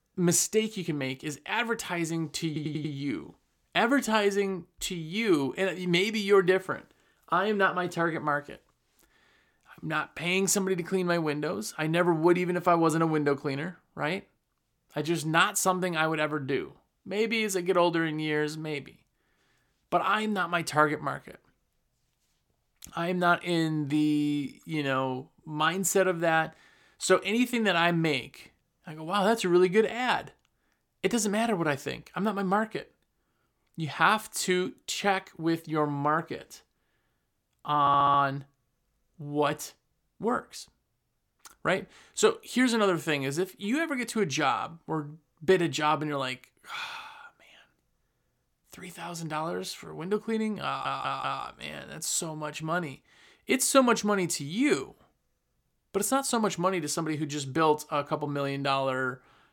mistake you can make is advertising to you advertising to you and maybe you're different i am not my target market i'm not paying somebody to clean my windows i never would even if i wasn't a window cleaner right i just not something i would ever do maybe as i get older in years maybe but i'm not my target market i am not in the you know mindset of that so anything that i make i go wow that's a really good ad it doesn't matter what I think. I'm not my market. You have to check with your market on what works, right? So here's another thing is if you ever get to a job or bid a job and you're like, oh man, $3,000 for window cleaning? Ah, oh, man, that's so much money. It's so much money to you, but it's not so much money to somebody who just built a couple million dollar